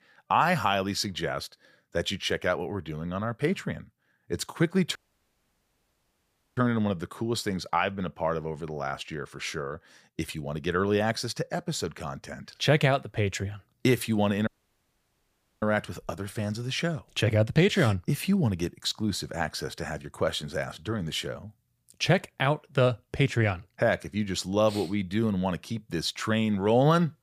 I highly suggest that you check out what we're doing on our Patreon. It's quickly turned into one of the coolest things I've been a part of over the last year for sure if you want to get early access to episode content. Check out the Patreon. If you want to interact with other fans of the show. Check out the Patreon. If you want to get exclusive access to have your questions asked during the show. Check out the Patreon. Heck, if you just love what we do and want to keep this train rolling,